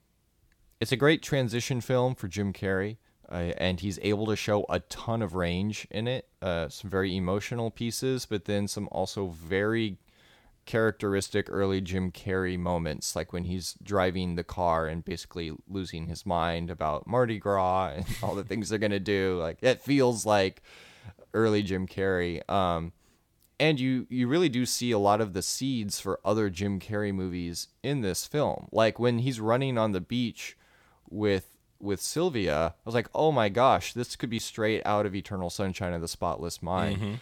It's a great transition film for Jim Carrey, uh, and he's able to show a ton of range in it—some uh, very emotional pieces, but then some also very characteristic early Jim Carrey moments, like when he's driving the car and basically losing his mind about Mardi Gras and all the things they're gonna do. Like, it feels like. Early Jim Carrey, um, and you you really do see a lot of the seeds for other Jim Carrey movies in this film. Like when he's running on the beach with with Sylvia, I was like, oh my gosh, this could be straight out of Eternal Sunshine of the Spotless Mind. Mm-hmm.